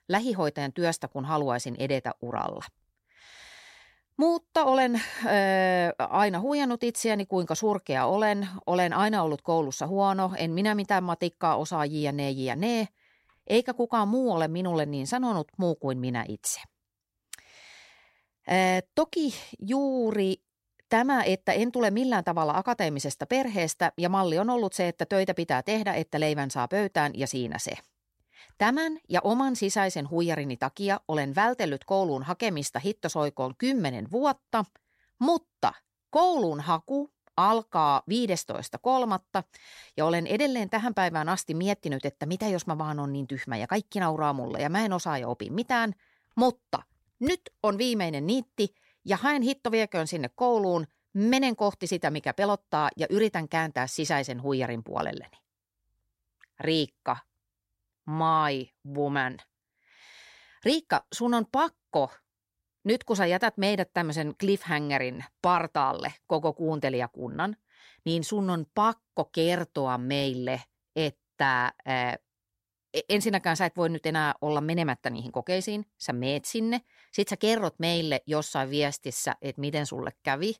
lähihoitajan työstä, kun haluaisin edetä uralla. Mutta olen ää, aina huijannut itseäni, kuinka surkea olen. Olen aina ollut koulussa huono. En minä mitään matikkaa osaa jne. Eikä kukaan muu ole minulle niin sanonut muu kuin minä itse. Ää, toki juuri... Tämä, että en tule millään tavalla akateemisesta perheestä ja malli on ollut se, että töitä pitää tehdä, että leivän saa pöytään ja siinä se. Tämän ja oman sisäisen huijarini takia olen vältellyt koulun hakemista hittosoikoon 10 vuotta, mutta koulun haku alkaa 15.3. Ja olen edelleen tähän päivään asti miettinyt, että mitä jos mä vaan on niin tyhmä ja kaikki nauraa mulle ja mä en osaa ja opi mitään, mutta nyt on viimeinen niitti ja haen, hitto, vieköön sinne kouluun, menen kohti sitä, mikä pelottaa, ja yritän kääntää sisäisen huijarin puolelleni. Riikka. My woman. Riikka, sun on pakko, nyt kun sä jätät meidät tämmöisen cliffhangerin partaalle, koko kuuntelijakunnan, niin sun on pakko kertoa meille, että. Äh, Ensinnäkään sä et voi nyt enää olla menemättä niihin kokeisiin. Sä meet sinne. Sitten sä kerrot meille jossain viestissä, että miten sulle kävi.